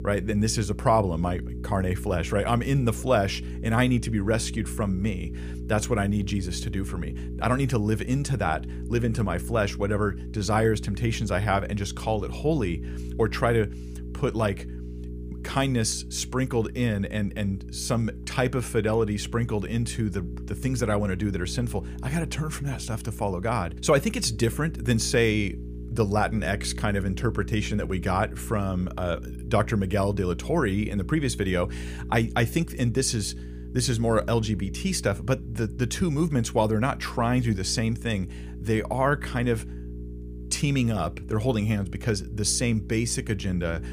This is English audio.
right? Then this is a problem, my carne flesh, right? I'm in the flesh and I need to be rescued from me. That's what I need Jesus to do for me. I don't need to live into that, live into my flesh, whatever desires, temptations I have, and just call it holy or try to put like, kindness sprinkled in and and some type of fidelity sprinkled into the, the things that i want to do that are sinful i got to turn from that stuff to follow god so i think it's different than say the latin x kind of interpretation that we got from uh, dr miguel de la torre in the previous video I, I think and this is this is more lgbt stuff but the, the two movements while they're not trying to do the same thing they are kind of Teaming up, they're holding hands because the same basic agenda